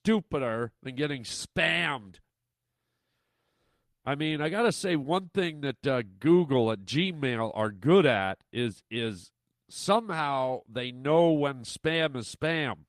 than getting spammed I mean, I got to say, one thing that uh, Google at Gmail are good at is, is somehow they know when spam is spam.